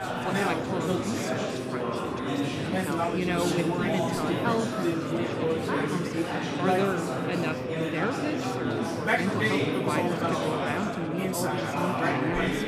what you might call a resource crunch in terms of mental health you know with even telehealth and these digital platforms are there enough therapists or or mental health providers to go around to meet all these new demands